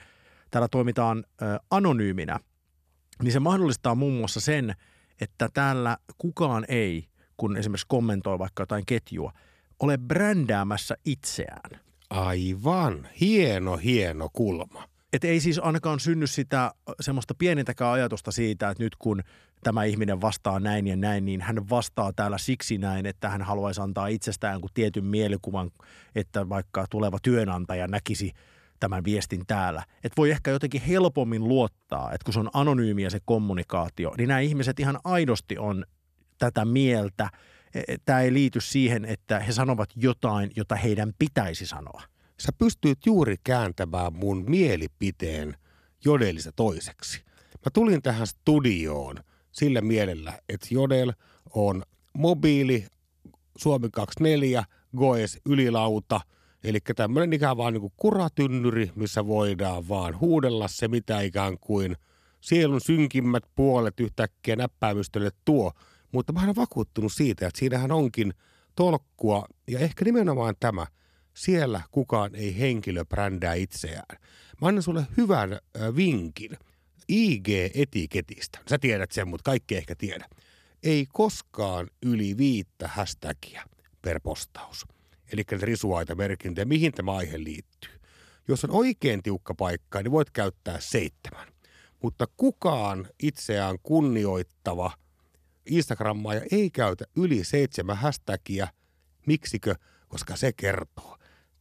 täällä toimitaan anonyyminä, niin se mahdollistaa muun muassa sen, että täällä kukaan ei, kun esimerkiksi kommentoi vaikka jotain ketjua, ole brändäämässä itseään. Aivan, hieno, hieno kulma. Että ei siis ainakaan synny sitä semmoista pienintäkään ajatusta siitä, että nyt kun tämä ihminen vastaa näin ja näin, niin hän vastaa täällä siksi näin, että hän haluaisi antaa itsestään kuin tietyn mielikuvan, että vaikka tuleva työnantaja näkisi tämän viestin täällä. Että voi ehkä jotenkin helpommin luottaa, että kun se on anonyymiä se kommunikaatio, niin nämä ihmiset ihan aidosti on tätä mieltä. Tämä ei liity siihen, että he sanovat jotain, jota heidän pitäisi sanoa sä pystyit juuri kääntämään mun mielipiteen Jodelista toiseksi. Mä tulin tähän studioon sillä mielellä, että Jodel on mobiili, Suomi 24, Goes ylilauta, eli tämmöinen ikään vaan niin kuin kuratynnyri, missä voidaan vaan huudella se, mitä ikään kuin sielun synkimmät puolet yhtäkkiä näppäimistölle tuo. Mutta mä oon vakuuttunut siitä, että siinähän onkin tolkkua, ja ehkä nimenomaan tämä, siellä kukaan ei henkilö brändää itseään. Mä annan sulle hyvän vinkin IG-etiketistä. Sä tiedät sen, mutta kaikki ehkä tiedä. Ei koskaan yli viittä hashtagia per postaus. Eli näitä risuaita merkintöjä, mihin tämä aihe liittyy. Jos on oikein tiukka paikka, niin voit käyttää seitsemän. Mutta kukaan itseään kunnioittava Instagrammaa ei käytä yli seitsemän hashtagia. Miksikö? Koska se kertoo,